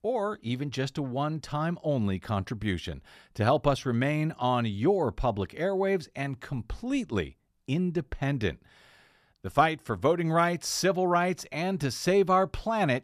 or even just a one-time only contribution to help us remain on your public airwaves and completely independent. The fight for voting rights, civil rights, and to save our planet